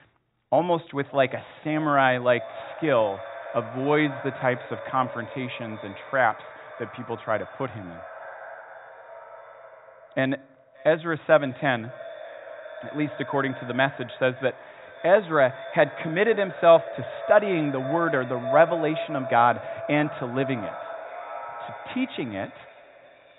almost with like a samurai like skill, avoids the types of confrontations and traps that people try to put him in and ezra 7.10 at least according to the message says that ezra had committed himself to studying the word or the revelation of god and to living it to teaching it